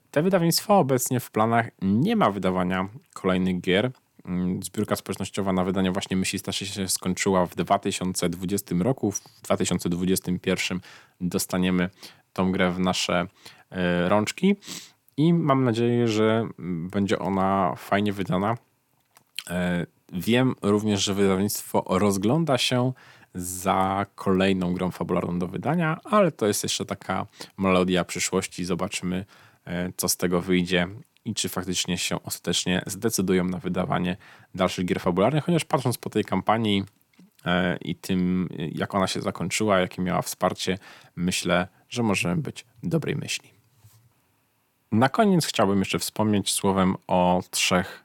te wydawnictwo obecnie w planach nie ma wydawania kolejnych gier zbiórka społecznościowa na wydanie właśnie myśli Straż się skończyła w 2020 roku w 2021 dostaniemy tą grę w nasze rączki i mam nadzieję, że będzie ona fajnie wydana. Wiem również, że wydawnictwo rozgląda się za kolejną grą fabularną do wydania, ale to jest jeszcze taka melodia przyszłości. Zobaczymy, co z tego wyjdzie i czy faktycznie się ostatecznie zdecydują na wydawanie dalszych gier fabularnych. Chociaż patrząc po tej kampanii i tym, jak ona się zakończyła, jakie miała wsparcie, myślę, że możemy być dobrej myśli. Na koniec chciałbym jeszcze wspomnieć słowem o trzech